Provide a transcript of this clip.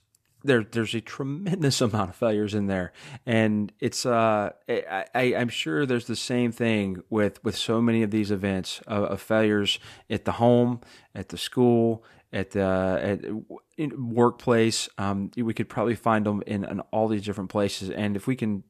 there, there's a tremendous amount of failures in there. And it's, uh, I, I, I'm sure there's the same thing with, with so many of these events of, of failures at the home, at the school, at the at, in workplace. Um, we could probably find them in, in all these different places. And if we can